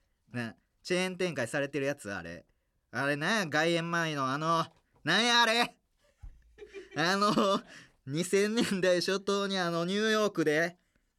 なチェーン展開されてるやつあれあれねや外苑前のあのー、なんやあれあのー、2000年代初頭にあのニューヨークで